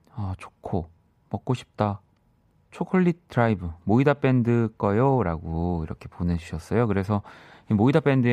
초코 어, 먹고 싶다 초콜릿 드라이브 모이다 밴드 거요라고 이렇게 보내주셨어요 그래서 모이다